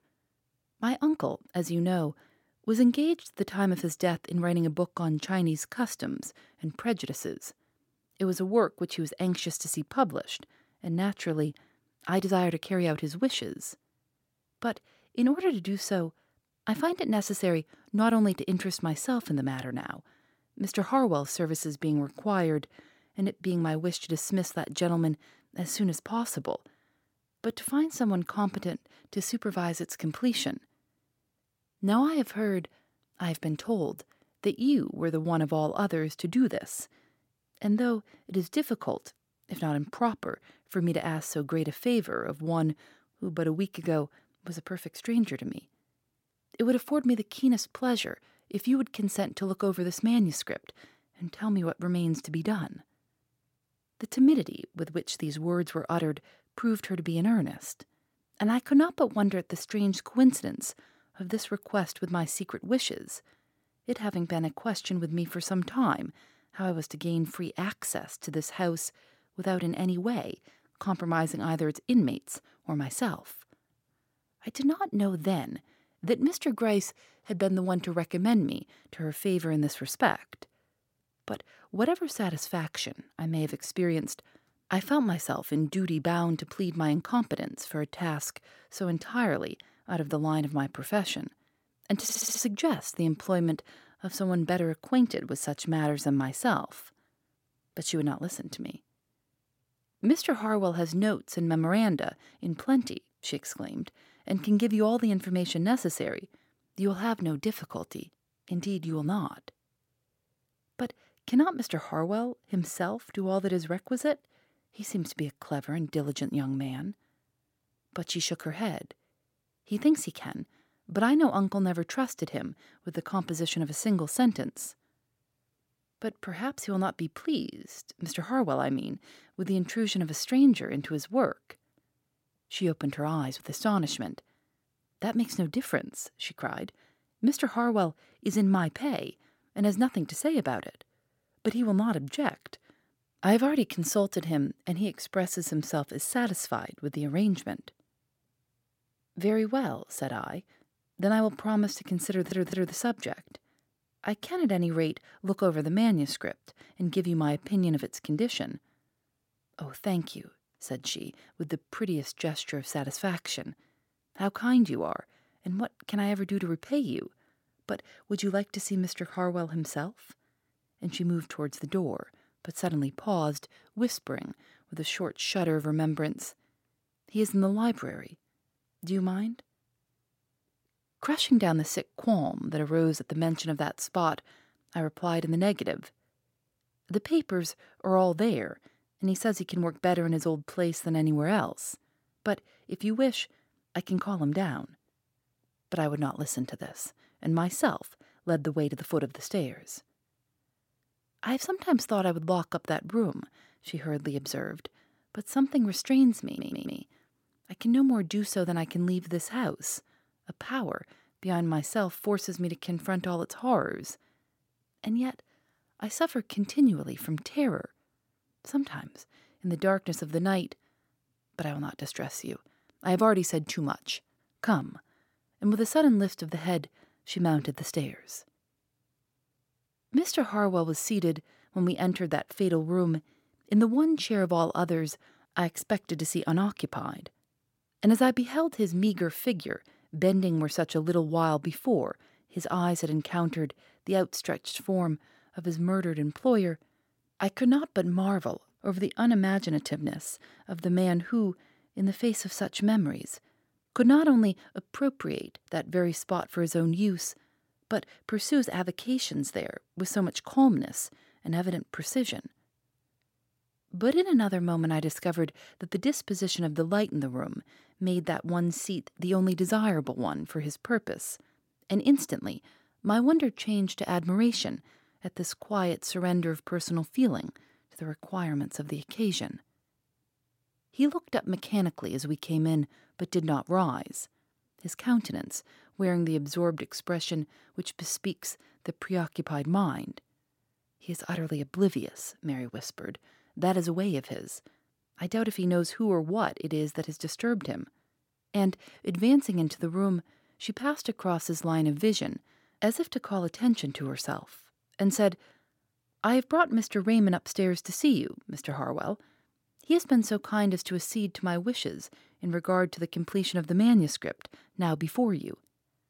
My uncle, as you know, was engaged at the time of his death in writing a book on Chinese customs and prejudices. It was a work which he was anxious to see published, and naturally I desire to carry out his wishes. But, in order to do so, I find it necessary not only to interest myself in the matter now, mr Harwell's services being required, and it being my wish to dismiss that gentleman as soon as possible. But to find someone competent to supervise its completion. Now, I have heard, I have been told, that you were the one of all others to do this, and though it is difficult, if not improper, for me to ask so great a favor of one who, but a week ago, was a perfect stranger to me, it would afford me the keenest pleasure if you would consent to look over this manuscript and tell me what remains to be done. The timidity with which these words were uttered. Proved her to be in earnest, and I could not but wonder at the strange coincidence of this request with my secret wishes, it having been a question with me for some time how I was to gain free access to this house without in any way compromising either its inmates or myself. I did not know then that Mr. Grice had been the one to recommend me to her favor in this respect, but whatever satisfaction I may have experienced. I felt myself in duty bound to plead my incompetence for a task so entirely out of the line of my profession, and to suggest the employment of someone better acquainted with such matters than myself. But she would not listen to me. Mr. Harwell has notes and memoranda in plenty, she exclaimed, and can give you all the information necessary. You will have no difficulty. Indeed, you will not. But cannot Mr. Harwell himself do all that is requisite? He seems to be a clever and diligent young man." But she shook her head. "He thinks he can, but I know uncle never trusted him with the composition of a single sentence. "But perhaps he will not be pleased-mr Harwell, I mean-with the intrusion of a stranger into his work." She opened her eyes with astonishment. "That makes no difference," she cried; "mr Harwell is in my pay, and has nothing to say about it; but he will not object. I have already consulted him and he expresses himself as satisfied with the arrangement. Very well, said I, then I will promise to consider the subject. I can at any rate look over the manuscript and give you my opinion of its condition. Oh, thank you, said she with the prettiest gesture of satisfaction. How kind you are, and what can I ever do to repay you? But would you like to see Mr. Carwell himself? And she moved towards the door but suddenly paused whispering with a short shudder of remembrance he is in the library do you mind crushing down the sick qualm that arose at the mention of that spot i replied in the negative the papers are all there and he says he can work better in his old place than anywhere else but if you wish i can call him down. but i would not listen to this and myself led the way to the foot of the stairs. "I have sometimes thought I would lock up that room," she hurriedly observed, "but something restrains me; I can no more do so than I can leave this house; a power beyond myself forces me to confront all its horrors; and yet I suffer continually from terror; sometimes, in the darkness of the night-" But I will not distress you; I have already said too much; come." And with a sudden lift of the head, she mounted the stairs. mr Harwell was seated when we entered that fatal room in the one chair of all others i expected to see unoccupied and as i beheld his meagre figure bending where such a little while before his eyes had encountered the outstretched form of his murdered employer i could not but marvel over the unimaginativeness of the man who in the face of such memories could not only appropriate that very spot for his own use but pursues avocations there with so much calmness and evident precision. But in another moment I discovered that the disposition of the light in the room made that one seat the only desirable one for his purpose, and instantly my wonder changed to admiration at this quiet surrender of personal feeling to the requirements of the occasion. He looked up mechanically as we came in, but did not rise, his countenance wearing the absorbed expression which bespeaks the preoccupied mind. He is utterly oblivious, Mary whispered. That is a way of his. I doubt if he knows who or what it is that has disturbed him. And, advancing into the room, she passed across his line of vision, as if to call attention to herself, and said, "I have brought Mr. Raymond upstairs to see you, Mr. Harwell. He has been so kind as to accede to my wishes in regard to the completion of the manuscript now before you."